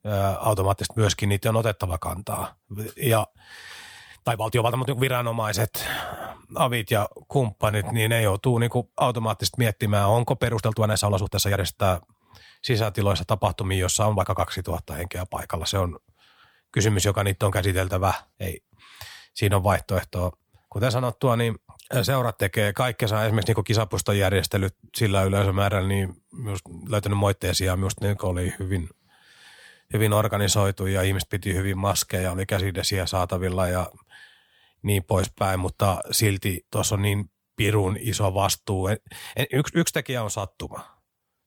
Ö, automaattisesti myöskin niitä on otettava kantaa. Ja, tai valtiovalta, mutta niin viranomaiset avit ja kumppanit, niin ne joutuu niin kuin automaattisesti miettimään, onko perusteltua näissä olosuhteissa järjestää sisätiloissa tapahtumia, jossa on vaikka 2000 henkeä paikalla. Se on kysymys, joka niitä on käsiteltävä. Ei Siinä on vaihtoehtoa. Kuten sanottua, niin – Seurat tekee kaikkea, esimerkiksi niin järjestellyt sillä yleensä määrällä, niin myös moitteisia, myös ne niin oli hyvin, hyvin organisoitu ja ihmiset piti hyvin maskeja, oli käsidesiä saatavilla ja niin poispäin, mutta silti tuossa on niin pirun iso vastuu. En, en, yksi, yksi tekijä on sattuma,